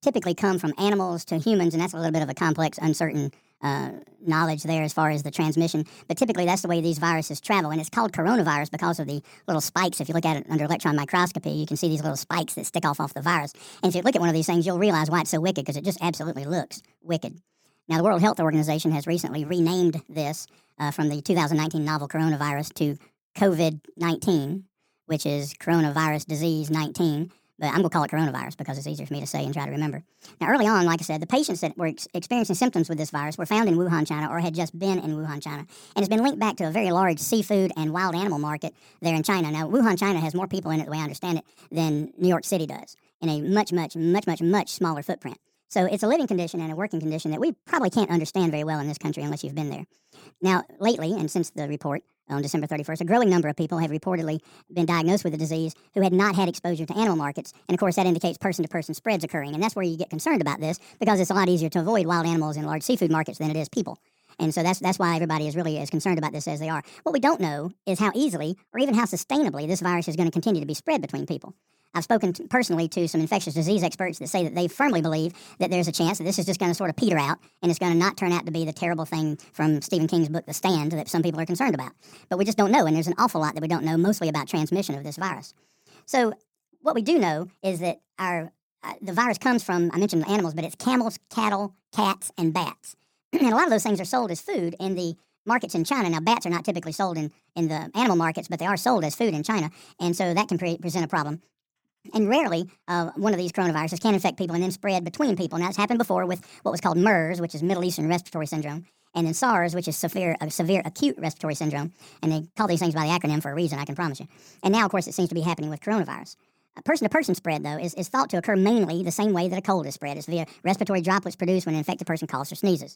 typically come from animals to humans, and that's a little bit of a complex, uncertain uh, knowledge there as far as the transmission. But typically that's the way these viruses travel. And it's called coronavirus because of the little spikes. If you look at it under electron microscopy, you can see these little spikes that stick off off the virus. And if you look at one of these things, you'll realize why it's so wicked because it just absolutely looks wicked. Now, the World Health Organization has recently renamed this uh, from the 2019 novel Coronavirus to COVID 19, which is Coronavirus Disease 19. But I'm going to call it Coronavirus because it's easier for me to say and try to remember. Now, early on, like I said, the patients that were ex- experiencing symptoms with this virus were found in Wuhan, China, or had just been in Wuhan, China. And it's been linked back to a very large seafood and wild animal market there in China. Now, Wuhan, China has more people in it, the way I understand it, than New York City does in a much, much, much, much, much smaller footprint. So it's a living condition and a working condition that we've probably can't understand very well in this country unless you've been there. Now, lately and since the report on December 31st, a growing number of people have reportedly been diagnosed with the disease who had not had exposure to animal markets. And of course, that indicates person-to-person spreads occurring. And that's where you get concerned about this because it's a lot easier to avoid wild animals in large seafood markets than it is people. And so that's that's why everybody is really as concerned about this as they are. What we don't know is how easily or even how sustainably this virus is going to continue to be spread between people. I've spoken t- personally to some infectious disease experts that say that they firmly believe that there's a chance that this is just going to sort of peter out and it's going to not turn out to be the terrible thing from Stephen King's book, The Stand that some people are concerned about. But we just don't know. And there's an awful lot that we don't know, mostly about transmission of this virus. So, what we do know is that our, uh, the virus comes from, I mentioned animals, but it's camels, cattle, cats, and bats. and a lot of those things are sold as food in the markets in China. Now, bats are not typically sold in, in the animal markets, but they are sold as food in China. And so, that can pre- present a problem. And rarely uh, one of these coronaviruses can infect people and then spread between people. Now, it's happened before with what was called MERS, which is Middle Eastern Respiratory Syndrome, and then SARS, which is severe, uh, severe acute respiratory syndrome. And they call these things by the acronym for a reason, I can promise you. And now, of course, it seems to be happening with coronavirus. Person to person spread though is, is thought to occur mainly the same way that a cold is spread. It's via respiratory droplets produced when an infected person coughs or sneezes.